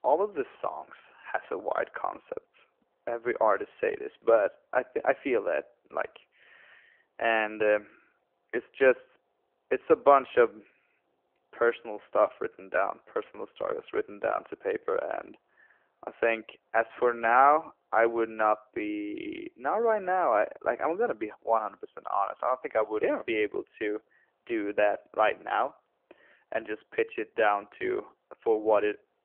all of the songs has a wide concept. Every artist say this, but I th- I feel that like, and um, it's just it's a bunch of personal stuff written down personal stories written down to paper and i think as for now i would not be not right now i like i'm gonna be 100 percent honest i don't think i would yeah. be able to do that right now and just pitch it down to for what it